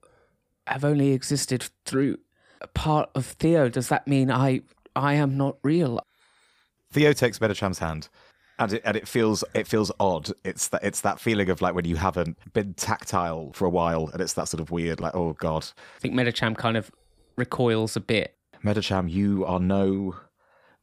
have only existed through a part of Theo, does that mean I, I am not real? Theo takes Medicham's hand, and it and it feels it feels odd. It's that it's that feeling of like when you haven't been tactile for a while, and it's that sort of weird, like oh god. I think Medicham kind of recoils a bit. Medicham, you are no.